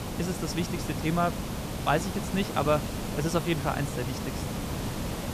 ist es das wichtigste Thema, weiß ich jetzt nicht, aber es ist auf jeden Fall eins der wichtigsten.